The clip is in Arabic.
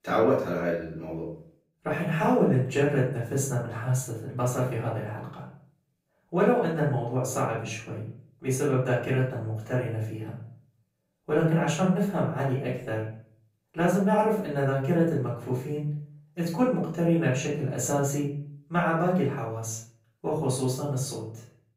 تعودت على هاي الموضوع راح نحاول نجرد نفسنا من حاسه البصر في هذه الحلقه ولو ان الموضوع صعب شوي بسبب ذاكرتنا المقترنه فيها ولكن عشان نفهم علي اكثر لازم نعرف ان ذاكره المكفوفين تكون مقترنه بشكل اساسي مع باقي الحواس وخصوصا الصوت.